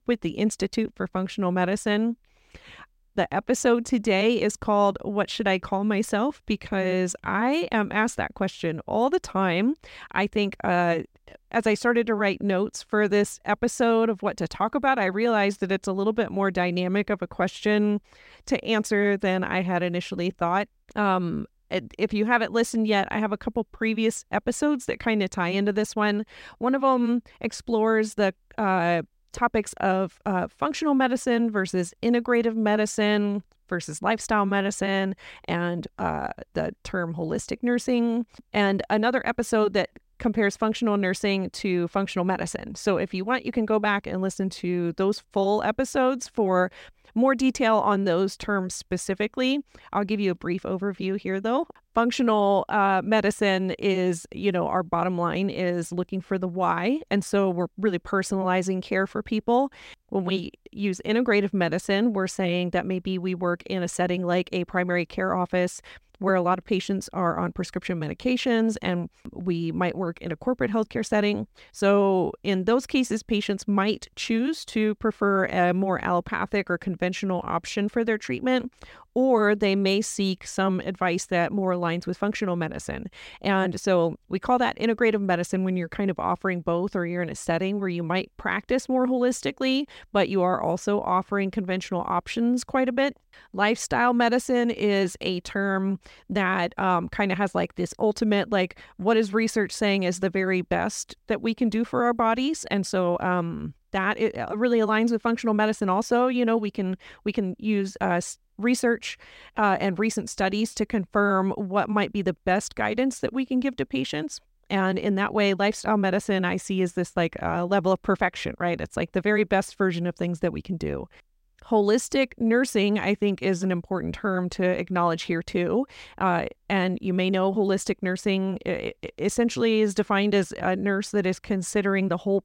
with the Institute for Functional Medicine. The episode today is called What Should I Call Myself? Because I am asked that question all the time. I think, uh, as I started to write notes for this episode of What to Talk About, I realized that it's a little bit more dynamic of a question to answer than I had initially thought. Um, if you haven't listened yet, I have a couple previous episodes that kind of tie into this one. One of them explores the uh, Topics of uh, functional medicine versus integrative medicine versus lifestyle medicine and uh, the term holistic nursing, and another episode that compares functional nursing to functional medicine. So, if you want, you can go back and listen to those full episodes for. More detail on those terms specifically. I'll give you a brief overview here though. Functional uh, medicine is, you know, our bottom line is looking for the why. And so we're really personalizing care for people. When we use integrative medicine, we're saying that maybe we work in a setting like a primary care office. Where a lot of patients are on prescription medications, and we might work in a corporate healthcare setting. So, in those cases, patients might choose to prefer a more allopathic or conventional option for their treatment. Or they may seek some advice that more aligns with functional medicine, and so we call that integrative medicine when you're kind of offering both, or you're in a setting where you might practice more holistically, but you are also offering conventional options quite a bit. Lifestyle medicine is a term that um, kind of has like this ultimate like what is research saying is the very best that we can do for our bodies, and so um, that it really aligns with functional medicine. Also, you know, we can we can use uh, research uh, and recent studies to confirm what might be the best guidance that we can give to patients and in that way lifestyle medicine i see is this like a uh, level of perfection right it's like the very best version of things that we can do holistic nursing i think is an important term to acknowledge here too uh, and you may know holistic nursing essentially is defined as a nurse that is considering the whole